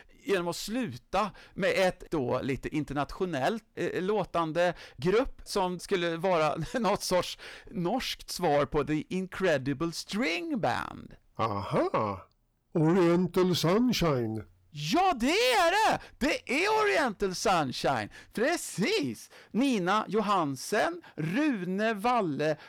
genom att sluta med ett då lite internationellt eh, låtande grupp som skulle vara något sorts norskt svar på The incredible string band Aha! Oriental sunshine Ja, det är det! Det är Oriental Sunshine! Precis! Nina Johansen, Rune Valle